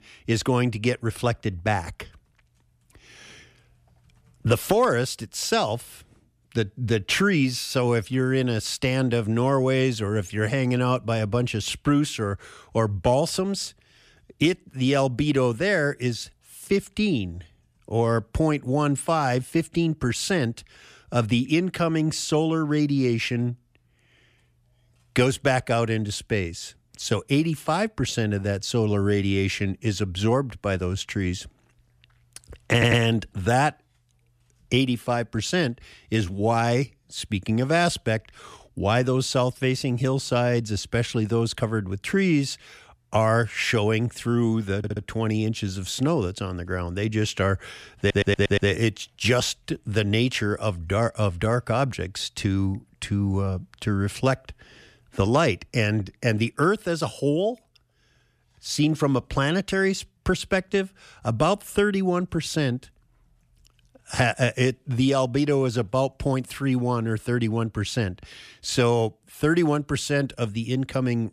is going to get reflected back the forest itself the the trees so if you're in a stand of norways or if you're hanging out by a bunch of spruce or, or balsams it the albedo there is 15 or 0.15 15% of the incoming solar radiation goes back out into space so 85% of that solar radiation is absorbed by those trees and that Eighty-five percent is why. Speaking of aspect, why those south-facing hillsides, especially those covered with trees, are showing through the twenty inches of snow that's on the ground? They just are. It's just the nature of dark of dark objects to to uh, to reflect the light. And and the Earth as a whole, seen from a planetary perspective, about thirty-one percent. It, the albedo is about 0. 0.31 or 31%. So, 31% of the incoming